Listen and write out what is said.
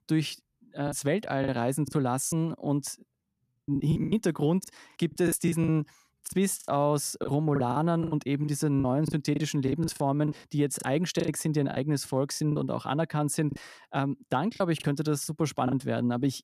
durch das Weltall reisen zu lassen. Und im Hintergrund gibt es diesen. Zwist aus Romulanern und eben diesen neuen synthetischen Lebensformen, die jetzt eigenständig sind, die ein eigenes Volk sind und auch anerkannt sind, ähm, dann glaube ich, könnte das super spannend werden. Aber ich